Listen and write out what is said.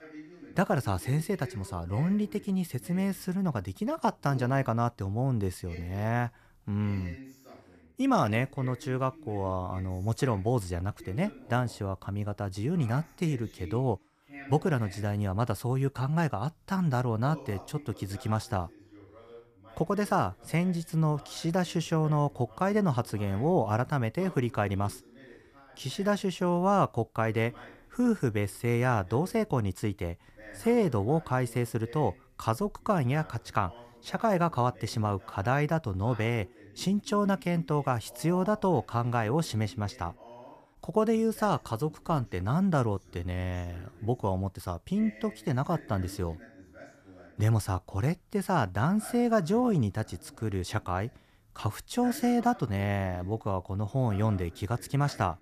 、だからさ、先生たちもさ、論理的に説明するのができなかったんじゃないかなって思うんですよね。うん。今はね、この中学校は、あの、もちろん坊主じゃなくてね、男子は髪型自由になっているけど、僕らの時代にはまだそういう考えがあったんだろうなってちょっと気づきました。ここでさ、先日の岸田首相の国会での発言を改めて振り返ります。岸田首相は国会で、夫婦別姓や同性婚について、制度を改正すると家族間や価値観、社会が変わってしまう課題だと述べ、慎重な検討が必要だと考えを示しましたここで言うさ家族間って何だろうってね僕は思ってさピンときてなかったんですよ。でもさこれってさ男性が上位に立ちつくる社会家父長制だとね僕はこの本を読んで気がつきました